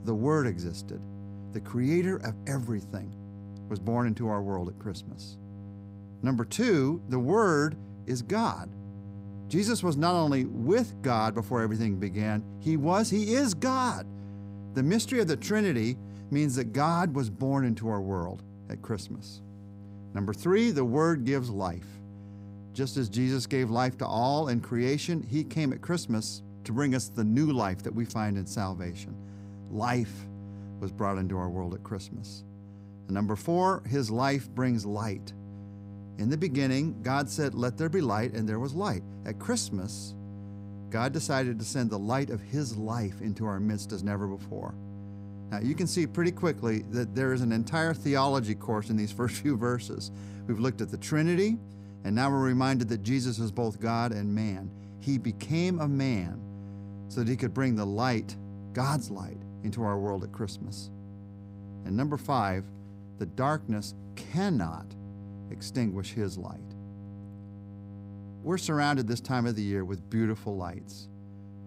the Word existed. The Creator of everything was born into our world at Christmas. Number two, the Word is God. Jesus was not only with God before everything began, He was, He is God. The mystery of the Trinity means that God was born into our world at Christmas. Number three, the Word gives life. Just as Jesus gave life to all in creation, He came at Christmas to bring us the new life that we find in salvation. Life was brought into our world at Christmas. And number four, His life brings light. In the beginning, God said, Let there be light, and there was light. At Christmas, God decided to send the light of His life into our midst as never before. Now, you can see pretty quickly that there is an entire theology course in these first few verses. We've looked at the Trinity, and now we're reminded that Jesus is both God and man. He became a man so that He could bring the light, God's light to our world at christmas and number five the darkness cannot extinguish his light we're surrounded this time of the year with beautiful lights